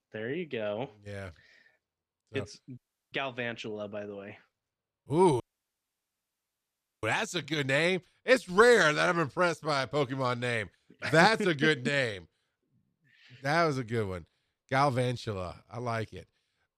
There you go. Yeah. So. It's Galvantula, by the way. Ooh, that's a good name. It's rare that I'm impressed by a Pokemon name. That's a good name. That was a good one. Galvantula. I like it.